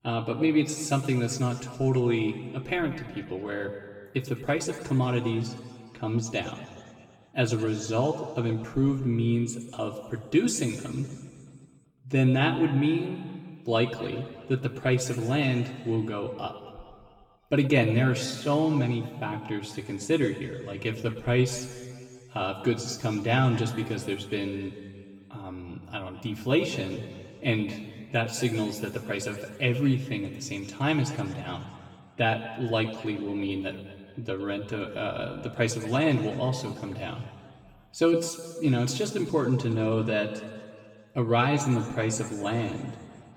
Uh, but maybe it's something that's not totally apparent to people. Where if the price of commodities comes down, as a result of improved means of producing them. Then that would mean likely that the price of land will go up. But again, there are so many factors to consider here. Like, if the price of goods has come down just because there's been, um, I don't know, deflation, and that signals that the price of everything at the same time has come down, that likely will mean that the rent, of, uh, the price of land will also come down. So it's, you know, it's just important to know that. A rise in the price of land